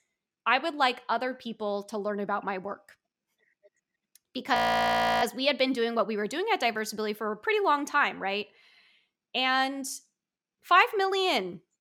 i would like other people to learn about my work because we had been doing what we were doing at diversibility for a pretty long time right and 5 million